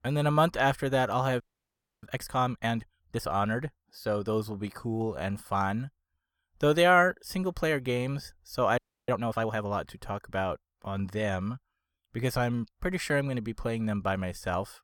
and then a month after that i'll have xcom and dishonored so those will be cool and fun. Though they are single player games, so I don't know if I will have a lot to talk about on them because I'm pretty sure I'm going to be playing them by myself.